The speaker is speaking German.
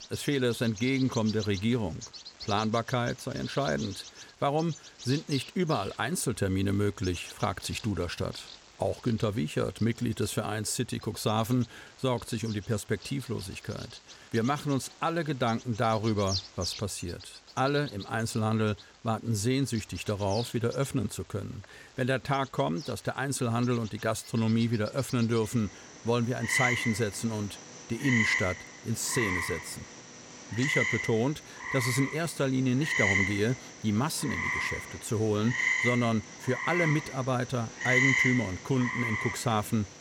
es fehle das Entgegenkommen der Regierung. Planbarkeit sei entscheidend. Warum sind nicht überall Einzeltermine möglich, fragt sich Duderstadt. Auch Günter Wichert, Mitglied des Vereins City Cuxhaven, sorgt sich um die Perspektivlosigkeit. Wir machen uns alle Gedanken darüber, was passiert. Alle im Einzelhandel warten sehnsüchtig darauf, wieder öffnen zu können. Wenn der Tag kommt, dass der Einzelhandel und die Gastronomie wieder öffnen dürfen, wollen wir ein Zeichen setzen und die Innenstadt in Szene setzen. Wichert betont, dass es in erster Linie nicht darum gehe, die Massen in die Geschäfte zu holen, sondern für alle Mitarbeiter, Eigentümer und Kunden in Cuxhaven